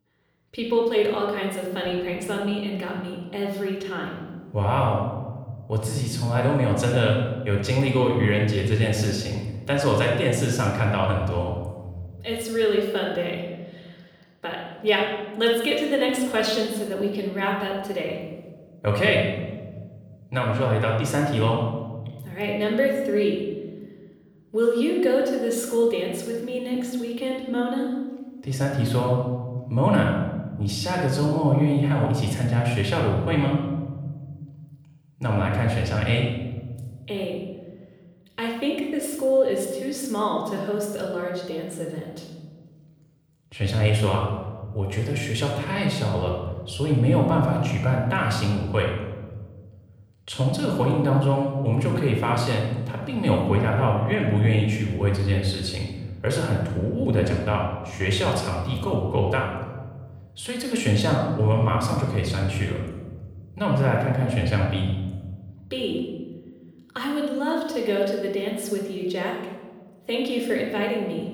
people played all kinds of funny pranks on me and got me every time wow it's a really fun day, but yeah, let's get to the next question so that we can wrap up today. Okay, 那我们就来到第三题喽. All right, number three. Will you go to the school dance with me next weekend, Mona? 第三题说，Mona，你下个周末愿意和我一起参加学校的舞会吗？那我们来看选项 A. A. I think this school is too small to host a large dance event. 選項 A 說啊,我覺得學校太小了,所以沒有辦法舉辦大型舞會。從這個回應當中,我們就可以發現他並沒有回答到願不願意去舞會這件事情,所以這個選項我們馬上就可以刪去了。那我們再來看看選項 B。B I would love to go to the dance with you, Jack. Thank you for inviting me.